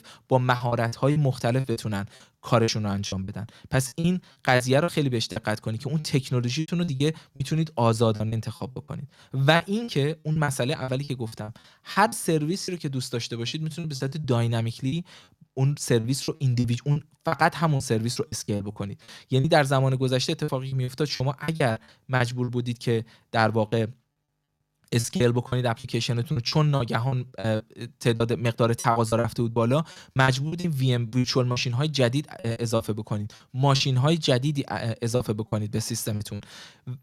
با مهارت های مختلف بتونن کارشون رو انجام بدن پس این قضیه رو خیلی بهش دقت کنید که اون تکنولوژیتون رو دیگه میتونید آزادانه انتخاب بکنید و اینکه اون مسئله اولی که گفتم هر سرویسی رو که دوست داشته باشید میتونید به صورت داینامیکلی اون سرویس رو اندیویج اون فقط همون سرویس رو اسکیل بکنید یعنی در زمان گذشته اتفاقی میفتاد شما اگر مجبور بودید که در واقع اسکیل بکنید اپلیکیشنتون رو چون ناگهان تعداد مقدار تقاضا رفته بود بالا مجبور بودیم وی ام ماشین های جدید اضافه بکنید ماشین های جدیدی اضافه بکنید به سیستمتون